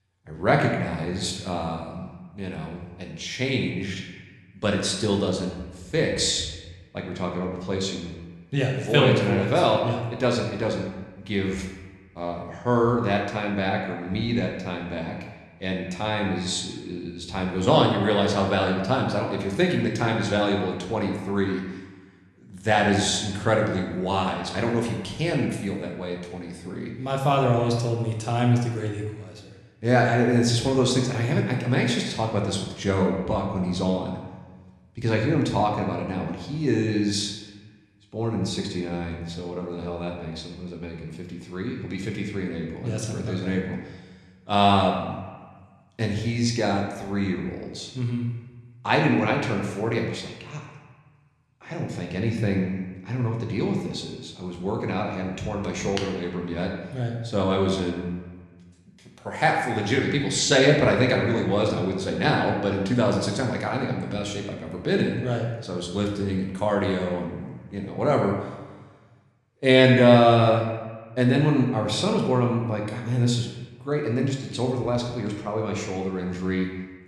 I recognized, um, you know, and changed. But it still doesn't fix. Like we're talking about replacing, yeah, voids of NFL. Yeah. It doesn't. It doesn't give uh, her that time back or me that time back and time is as time goes on you realize how valuable time is i don't if you're thinking that time is valuable at 23 that is incredibly wise i don't know if you can feel that way at 23 my father always told me time is the great equalizer yeah I, and it's just one of those things and i haven't I, i'm anxious to talk about this with joe buck when he's on because i hear him talking about it now when he is he's born in 69 so whatever the hell that makes him what does that make him 53 he'll be 53 in april his yeah, birthday's right. in april um and he's got three year olds. Mm-hmm. I didn't. When I turned forty, I'm just like God. I don't think anything. I don't know what the deal with this is. I was working out. I hadn't torn my shoulder labrum yet. Right. So I was in p- perhaps legitimately. People say it, but I think I really was. And I wouldn't say now. But in 2006, I'm like, God, I think I'm in the best shape I've ever been in. Right. Because I was lifting and cardio and you know whatever. And uh and then when our son was born, I'm like, oh, man, this is. Great, and then just it's over the last couple of years. Probably my shoulder injury.